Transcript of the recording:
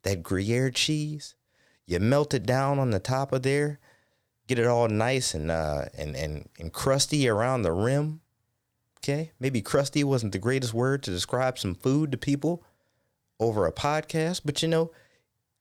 that gruyere cheese, you melt it down on the top of there, get it all nice and uh and and, and crusty around the rim. Okay? Maybe crusty wasn't the greatest word to describe some food to people over a podcast, but you know,